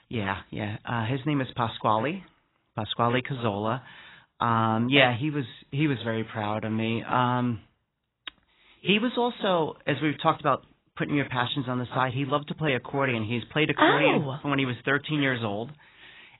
yeah yeah uh, his name is pasquale Pasquale Casola, um, yeah, he was he was very proud of me. Um, he was also, as we have talked about putting your passions on the side, he loved to play accordion. He's played accordion oh. from when he was thirteen years old,